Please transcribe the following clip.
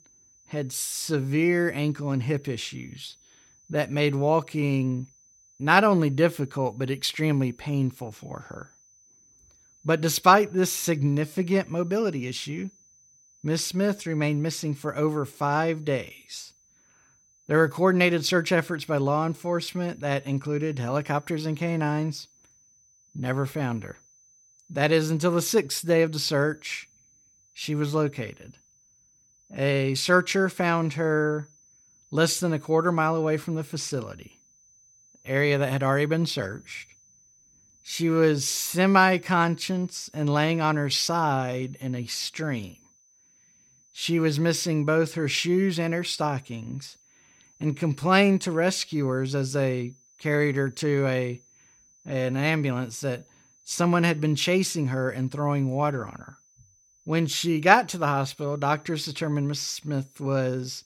had severe ankle and hip issues that made walking not only difficult, but extremely painful for her. But despite this significant mobility issue, Ms. Smith remained missing for over five days. There were coordinated search efforts by law enforcement that included helicopters and canines. Never found her. That is until the sixth day of the search, she was located. A searcher found her less than a quarter mile away from the facility, area that had already been searched. She was semi conscious and laying on her side in a stream. She was missing both her shoes and her stockings and complained to rescuers as they carried her to a an ambulance that someone had been chasing her and throwing water on her. When she got to the hospital, doctors determined Mrs. Smith was